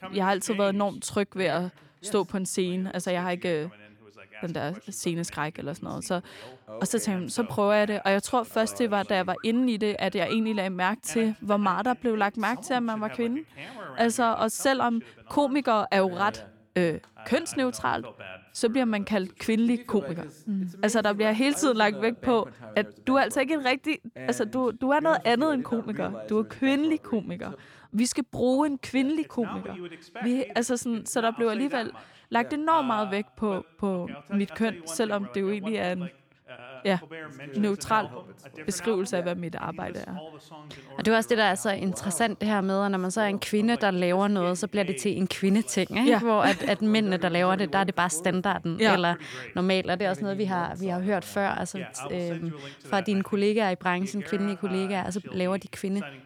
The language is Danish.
jeg har altid været enormt tryg ved at stå på en scene. Altså, jeg har ikke den der sceneskræk eller sådan noget. Så, og så tænkte jeg, så prøver jeg det. Og jeg tror først, det var, da jeg var inde i det, at jeg egentlig lagde mærke til, hvor meget der blev lagt mærke til, at man var kvinde. Altså, og selvom komikere er jo ret øh, kønsneutralt, så bliver man kaldt kvindelig komiker. Mm. Altså, der bliver hele tiden lagt væk på, at du er altså ikke en rigtig... Altså, du, du er noget andet end komiker. Du er kvindelig komiker. Vi skal bruge en kvindelig komiker. Vi, altså sådan, så der blev alligevel lagt enormt meget væk på, på mit køn, selvom det jo egentlig er en ja, neutral beskrivelse af, hvad mit arbejde er. Og det er også det, der er så interessant det her med, at når man så er en kvinde, der laver noget, så bliver det til en kvindeting. Ikke? Ja. Hvor at, at mændene, der laver det, der er det bare standarden. Ja. Eller normalt, og det er også noget, vi har, vi har hørt før, altså, øh, fra dine kollegaer i branchen, kvindelige kollegaer, altså laver de kvinde